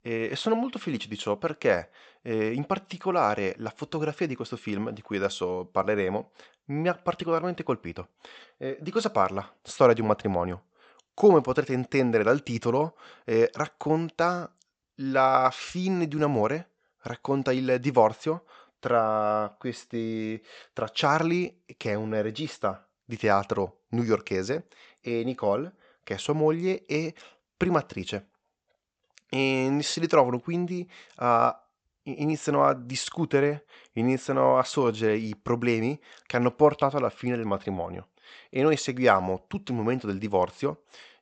eh, e sono molto felice di ciò perché eh, in particolare la fotografia di questo film, di cui adesso parleremo, mi ha particolarmente colpito. Eh, di cosa parla? Storia di un matrimonio. Come potrete intendere dal titolo, eh, racconta la fine di un amore, racconta il divorzio. Tra, questi, tra Charlie, che è un regista di teatro newyorchese, e Nicole, che è sua moglie e prima attrice. E si ritrovano, quindi, a iniziano a discutere, iniziano a sorgere i problemi che hanno portato alla fine del matrimonio. E noi seguiamo tutto il momento del divorzio